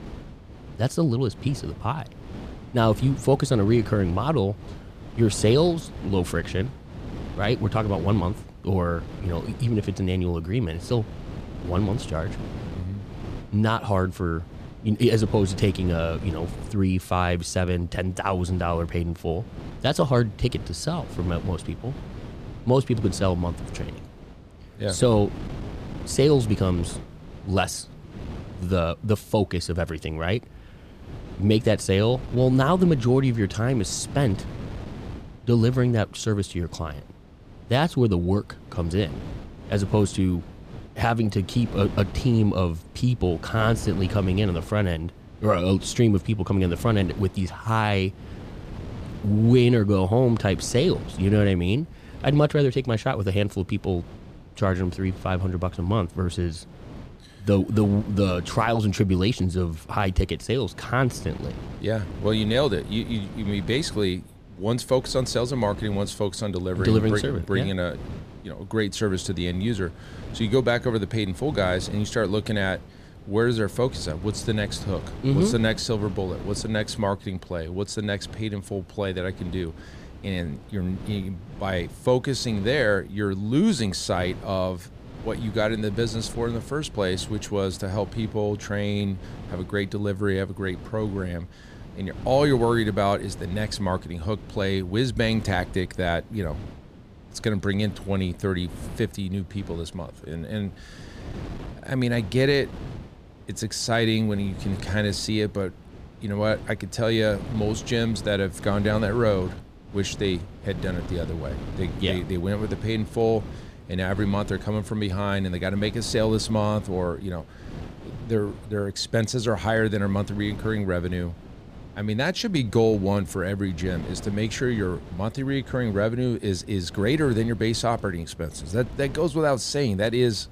that's the littlest piece of the pie now if you focus on a reoccurring model your sales low friction right we're talking about one month or you know even if it's an annual agreement it's still one month's charge mm-hmm. not hard for as opposed to taking a you know three five seven ten thousand dollar paid in full that's a hard ticket to sell for most people. Most people can sell a month of training, yeah. so sales becomes less the the focus of everything. Right? You make that sale. Well, now the majority of your time is spent delivering that service to your client. That's where the work comes in, as opposed to having to keep a, a team of people constantly coming in on the front end or a stream of people coming in the front end with these high. Win or go home type sales. You know what I mean. I'd much rather take my shot with a handful of people, charging them three five hundred bucks a month versus the the the trials and tribulations of high ticket sales constantly. Yeah. Well, you nailed it. You you you mean basically one's focused on sales and marketing, once focused on delivering delivering bring, service. bringing yeah. a you know a great service to the end user. So you go back over the paid in full guys and you start looking at where is our focus at? what's the next hook mm-hmm. what's the next silver bullet what's the next marketing play what's the next paid in full play that i can do and you're by focusing there you're losing sight of what you got in the business for in the first place which was to help people train have a great delivery have a great program and you're, all you're worried about is the next marketing hook play whiz bang tactic that you know it's going to bring in 20 30 50 new people this month and, and i mean i get it it's exciting when you can kind of see it but you know what I could tell you most gyms that have gone down that road wish they had done it the other way. They yeah. they, they went with the pain full and now every month they're coming from behind and they got to make a sale this month or you know their their expenses are higher than our monthly recurring revenue. I mean that should be goal one for every gym is to make sure your monthly recurring revenue is is greater than your base operating expenses. That that goes without saying. That is